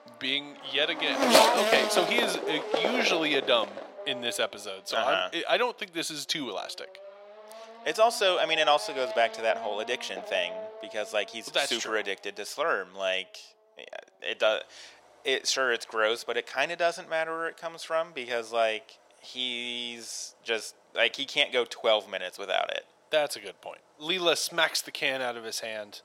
being yet again. Well, okay, so he is a, usually a dumb. In this episode, so uh-huh. I, I don't think this is too elastic. It's also, I mean, it also goes back to that whole addiction thing because, like, he's well, super true. addicted to slurm. Like, it does. It sure, it's gross, but it kind of doesn't matter where it comes from because, like, he's just like he can't go twelve minutes without it. That's a good point. Leela smacks the can out of his hand,